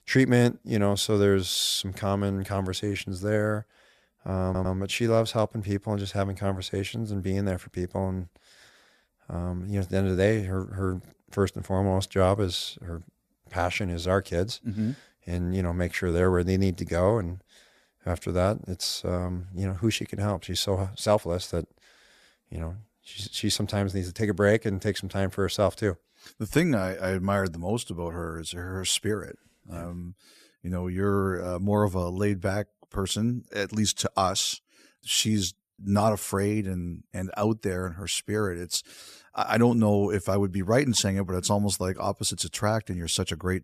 treatment, you know. So there's some common conversations there, um, but she loves helping people and just having conversations and being there for people. And um, you know, at the end of the day, her her first and foremost job is her passion is our kids, mm-hmm. and you know, make sure they're where they need to go and. After that, it's um, you know who she can help. She's so selfless that you know she she sometimes needs to take a break and take some time for herself too. The thing I, I admired the most about her is her spirit. Um, you know, you're uh, more of a laid back person, at least to us. She's not afraid and and out there in her spirit. It's i don't know if i would be right in saying it but it's almost like opposites attract and you're such a great